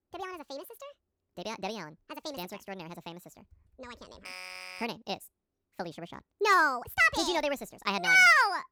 Debbie Allen has a famous sister? Debbie Debbie Allen has a famous dancer sister. extraordinaire has a famous sister. No, I can't name her. Her name is Felicia Rashad. No, stop it. Did you know they were sisters? I had no, no